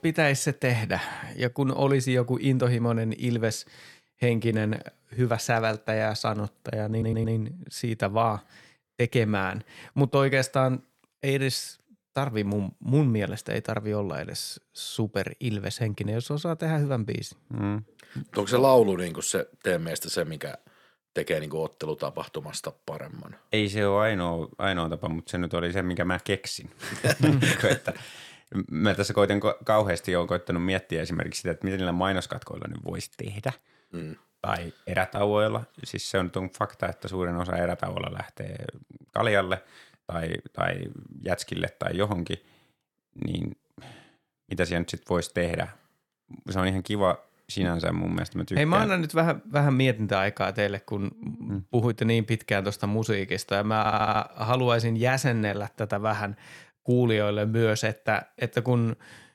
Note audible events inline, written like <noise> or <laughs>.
pitäisi se tehdä. Ja kun olisi joku intohimoinen, ilveshenkinen, hyvä säveltäjä ja sanottaja, niin siitä vaan tekemään. Mutta oikeastaan ei edes... Tarvii, mun, mun mielestä ei tarvi olla edes super ilves henkinen, jos osaa tehdä hyvän biisin. Mm. Onko se laulu niin kuin se se, mikä tekee niin ottelutapahtumasta paremman? Ei se ole ainoa, ainoa tapa, mutta se nyt oli se, minkä mä keksin. <laughs> <laughs> mä tässä ko- kauheasti, jo koittanut miettiä esimerkiksi sitä, että miten niillä mainoskatkoilla ni voisi tehdä. Mm. Tai erätauoilla. Siis se on nyt on fakta, että suurin osa erätauoilla lähtee kaljalle – tai, tai jätskille tai johonkin, niin mitä siellä nyt sitten voisi tehdä. Se on ihan kiva sinänsä mun mielestä. Mä, Ei, mä annan nyt vähän, vähän mietintäaikaa teille, kun puhuitte niin pitkään tuosta musiikista. Ja mä haluaisin jäsennellä tätä vähän kuulijoille myös, että, että kun